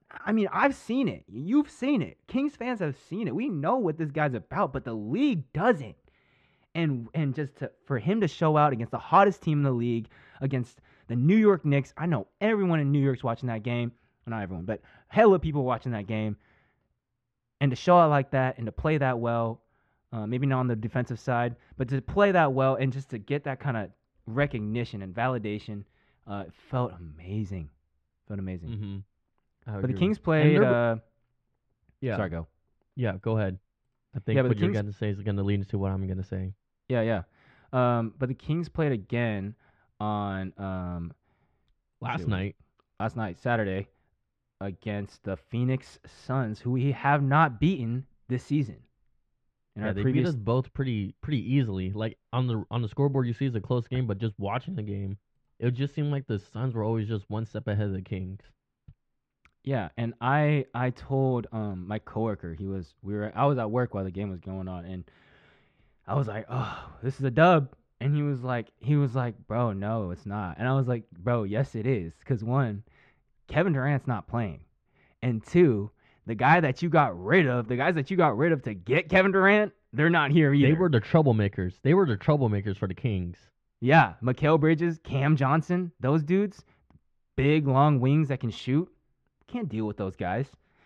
I mean, I've seen it. You've seen it. Kings fans have seen it. We know what this guy's about, but the league doesn't. And and just to, for him to show out against the hottest team in the league, against the New York Knicks. I know everyone in New York's watching that game. Well, not everyone, but hella people watching that game. And to show out like that and to play that well, uh, maybe not on the defensive side, but to play that well and just to get that kind of recognition and validation uh, it felt amazing. It felt amazing. Mm-hmm. I but the Kings played. Uh... Yeah, sorry, go. Yeah, go ahead. I think yeah, what Kings... you're going to say is going to lead into what I'm going to say. Yeah, yeah. Um, but the Kings played again on um, last see, night. Was... Last night, Saturday, against the Phoenix Suns, who we have not beaten this season. In yeah, our they previous... beat us both pretty pretty easily. Like on the on the scoreboard, you see it's a close game, but just watching the game, it just seemed like the Suns were always just one step ahead of the Kings. Yeah, and I I told um, my coworker he was we were I was at work while the game was going on, and I was like, oh, this is a dub, and he was like, he was like, bro, no, it's not, and I was like, bro, yes, it is, because one, Kevin Durant's not playing, and two, the guy that you got rid of, the guys that you got rid of to get Kevin Durant, they're not here either. They were the troublemakers. They were the troublemakers for the Kings. Yeah, Mikhail Bridges, Cam Johnson, those dudes, big long wings that can shoot. Can't deal with those guys,